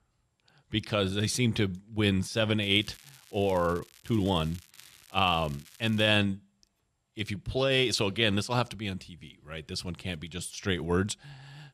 because they seem to win seven eight or two to one, um, and then. If you play so again, this will have to be on TV, right? This one can't be just straight words.